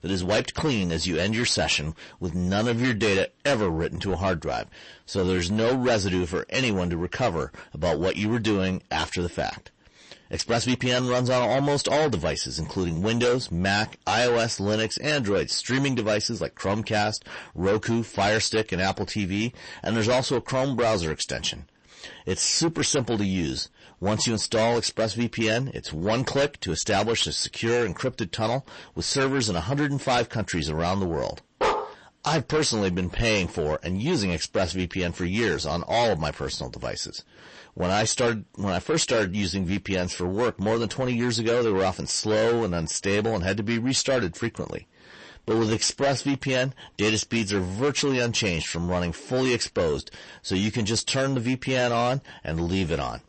is wiped clean as you end your session, with none of your data ever written to a hard drive, so there's no residue for anyone to recover about what you were doing after the fact. ExpressVPN runs on almost all devices, including Windows, Mac, iOS, Linux, Android, streaming devices like Chromecast, Roku, Firestick, and Apple TV, and there's also a Chrome browser extension. It's super simple to use. Once you install ExpressVPN, it's one click to establish a secure encrypted tunnel with servers in 105 countries around the world. I've personally been paying for and using ExpressVPN for years on all of my personal devices. When I, started, when I first started using VPNs for work more than 20 years ago, they were often slow and unstable and had to be restarted frequently. But with ExpressVPN, data speeds are virtually unchanged from running fully exposed, so you can just turn the VPN on and leave it on.